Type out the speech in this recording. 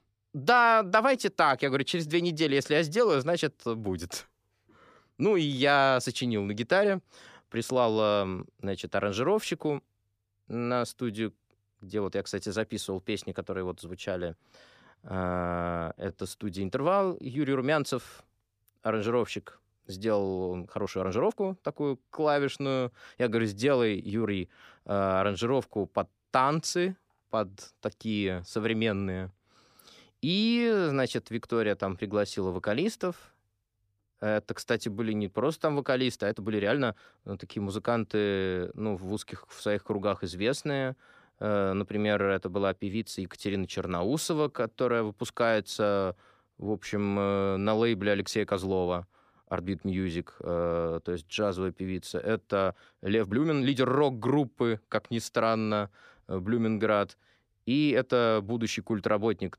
да, давайте так. Я говорю, через две недели, если я сделаю, значит будет. Ну и я сочинил на гитаре, прислал, значит, аранжировщику на студию, где вот я, кстати, записывал песни, которые вот звучали. Это студия «Интервал». Юрий Румянцев, аранжировщик, сделал хорошую аранжировку, такую клавишную. Я говорю, сделай, Юрий, аранжировку под танцы, под такие современные. И, значит, Виктория там пригласила вокалистов. Это, кстати, были не просто там вокалисты, а это были реально Такие музыканты ну, в узких в своих кругах известные. Например, это была певица Екатерина Черноусова, которая выпускается в общем, на лейбле Алексея Козлова, Artbeat Music, то есть джазовая певица. Это Лев Блюмен, лидер рок-группы, как ни странно, Блюминград. И это будущий культработник